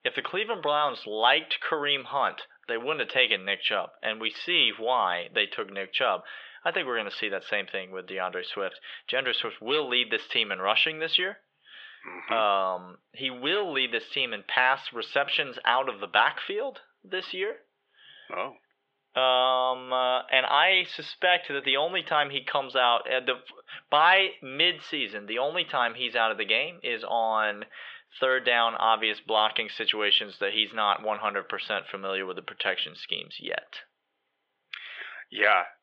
If the Cleveland Browns liked Kareem Hunt, they wouldn't have taken Nick Chubb. And we see why they took Nick Chubb. I think we're going to see that same thing with DeAndre Swift. DeAndre Swift will lead this team in rushing this year. Mm-hmm. Um, he will lead this team in pass receptions out of the backfield this year Oh. Um, uh, and i suspect that the only time he comes out at the by midseason the only time he's out of the game is on third down obvious blocking situations that he's not 100% familiar with the protection schemes yet yeah